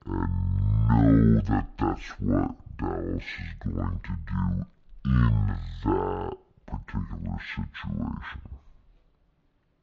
and know that that's what Dallas is going to do in that particular situation.